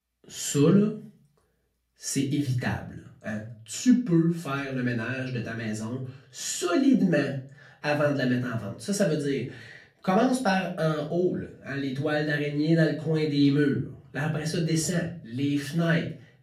Ça, là, c'est évitable. Hein? Tu peux faire le ménage de ta maison solidement avant de la mettre en vente. Ça ça veut dire commence par en haut, hein, les toiles d'araignée dans le coin des murs. Là, après ça descend, les fenêtres,